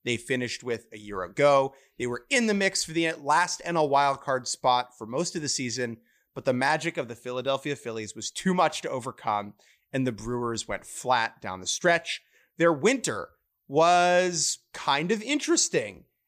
they finished with a year ago. They were in the mix for the last NL wildcard spot for most of the season, but the magic of the Philadelphia Phillies was too much to overcome. And the Brewers went flat down the stretch. Their winter was kind of interesting.